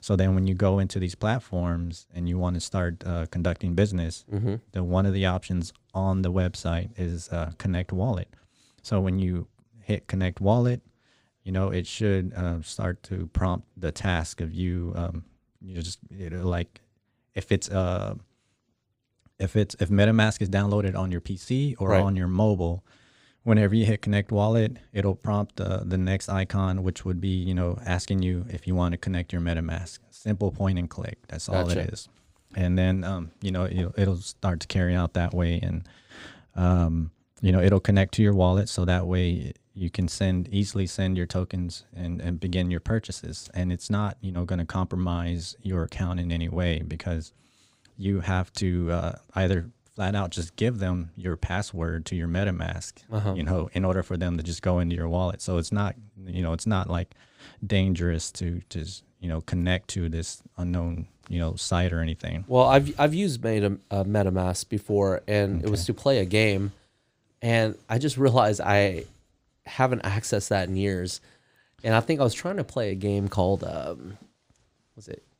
So then, when you go into these platforms and you want to start uh, conducting business, mm-hmm. then one of the options on the website is uh, connect wallet. So when you Hit connect wallet, you know it should uh, start to prompt the task of you. Um, you just you know, like if it's uh if it's if MetaMask is downloaded on your PC or right. on your mobile, whenever you hit connect wallet, it'll prompt uh, the next icon, which would be you know asking you if you want to connect your MetaMask. Simple point and click. That's gotcha. all it is. And then um, you know it'll start to carry out that way, and um, you know it'll connect to your wallet. So that way. It, you can send easily send your tokens and, and begin your purchases and it's not you know going to compromise your account in any way because you have to uh, either flat out just give them your password to your metamask uh-huh. you know in order for them to just go into your wallet so it's not you know it's not like dangerous to to you know connect to this unknown you know site or anything well i've i've used made a uh, metamask before and okay. it was to play a game and i just realized i haven't accessed that in years. And I think I was trying to play a game called um what was it